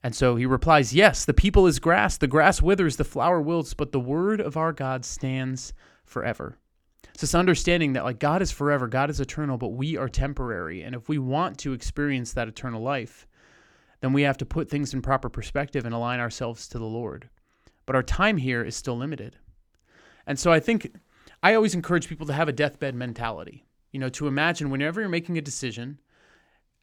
and so he replies, yes, the people is grass, the grass withers, the flower wilts, but the word of our god stands forever. it's this understanding that like god is forever, god is eternal, but we are temporary. and if we want to experience that eternal life, then we have to put things in proper perspective and align ourselves to the lord. but our time here is still limited. and so i think, I always encourage people to have a deathbed mentality. You know, to imagine whenever you're making a decision,